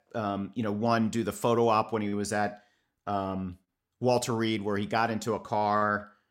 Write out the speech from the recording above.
Um, you know, one do the photo op when he was at um, Walter Reed, where he got into a car,